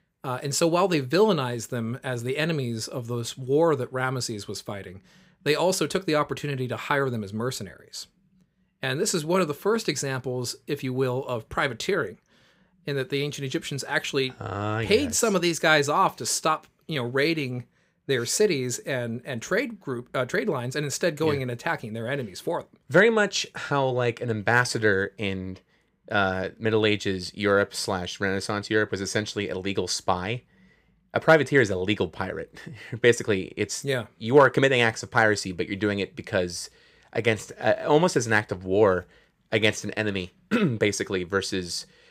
and so while they villainized them as the enemies of this war that Ramesses was fighting, they also took the opportunity to hire them as mercenaries and This is one of the first examples, if you will, of privateering in that the ancient Egyptians actually uh, paid yes. some of these guys off to stop you know raiding their cities and and trade group uh, trade lines and instead going yeah. and attacking their enemies for them, very much how like an ambassador in uh, Middle Ages Europe slash Renaissance Europe was essentially a legal spy. A privateer is a legal pirate. basically, it's yeah. You are committing acts of piracy, but you're doing it because against uh, almost as an act of war against an enemy, basically versus